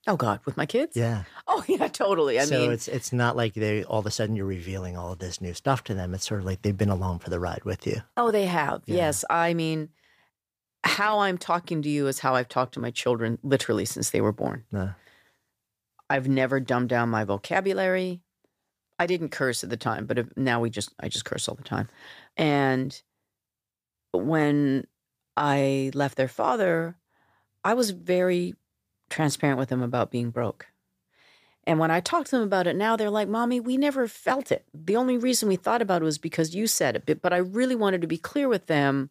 Oh God with my kids yeah oh yeah totally. I so mean it's it's not like they all of a sudden you're revealing all of this new stuff to them. It's sort of like they've been along for the ride with you. Oh, they have. Yeah. yes. I mean how I'm talking to you is how I've talked to my children literally since they were born uh, I've never dumbed down my vocabulary. I didn't curse at the time, but now we just—I just curse all the time. And when I left their father, I was very transparent with them about being broke. And when I talk to them about it now, they're like, "Mommy, we never felt it. The only reason we thought about it was because you said it." But I really wanted to be clear with them